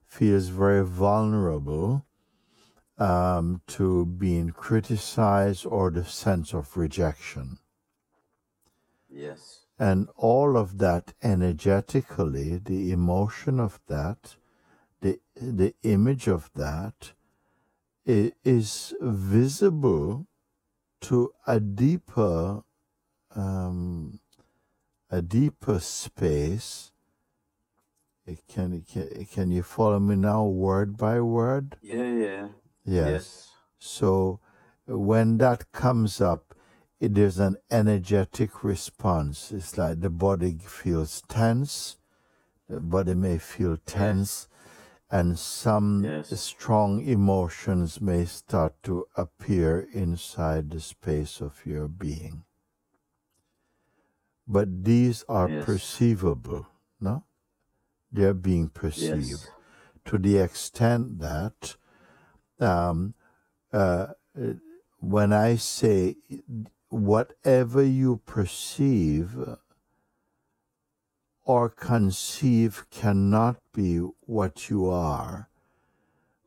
feels very vulnerable um, to being criticized or the sense of rejection. Yes, and all of that energetically, the emotion of that, the, the image of that, is visible to a deeper um, a deeper space. Can you follow me now, word by word? Yeah, yeah. Yes. Yes. yes. So when that comes up, there's an energetic response. It's like the body feels tense. The body may feel tense, yes. and some yes. strong emotions may start to appear inside the space of your being. But these are yes. perceivable, no? They are being perceived yes. to the extent that um, uh, when I say whatever you perceive or conceive cannot be what you are,